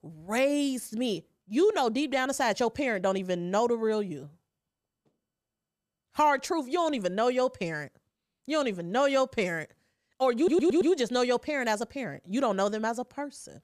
raised me. You know, deep down inside, your parent don't even know the real you. Hard truth, you don't even know your parent. You don't even know your parent. Or you just know your parent as a parent. You don't know them as a person,